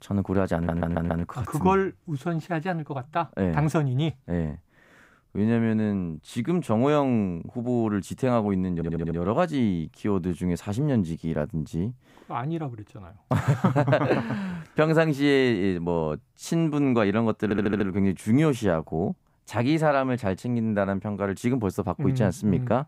저는 고려하지 않을 것 아, 같습니다. 그걸 우선시하지 않을 것 같다. 네. 당선인이. 네. 왜냐면은 하 지금 정호영 후보를 지탱하고 있는 여러 가지 키워드 중에 40년 지기라든지. 아니라고 그랬잖아요. 평상시에 뭐 친분과 이런 것들을 굉장히 중요시하고 자기 사람을 잘 챙긴다는 평가를 지금 벌써 받고 있지 않습니까?